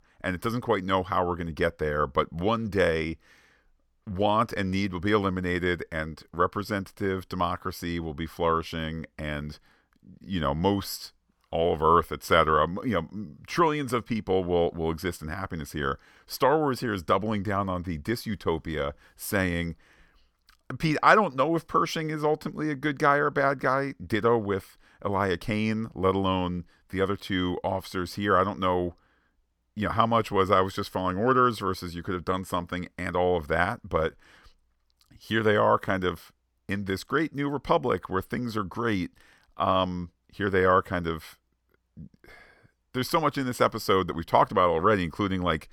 and it doesn't quite know how we're going to get there, but one day want and need will be eliminated and representative democracy will be flourishing and you know most all of Earth etc you know trillions of people will will exist in happiness here Star Wars here is doubling down on the disutopia saying Pete I don't know if Pershing is ultimately a good guy or a bad guy ditto with Elia Kane let alone the other two officers here I don't know you know how much was I was just following orders versus you could have done something and all of that. But here they are, kind of in this great new republic where things are great. Um, here they are, kind of. There's so much in this episode that we've talked about already, including like